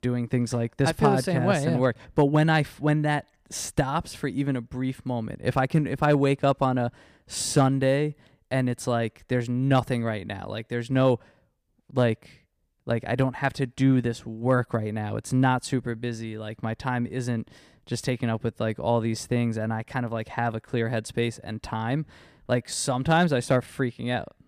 doing things like this podcast way, yeah. and work. But when I when that stops for even a brief moment. If I can, if I wake up on a Sunday and it's like, there's nothing right now. Like there's no, like, like I don't have to do this work right now. It's not super busy. Like my time isn't just taken up with like all these things and I kind of like have a clear headspace and time. Like sometimes I start freaking out.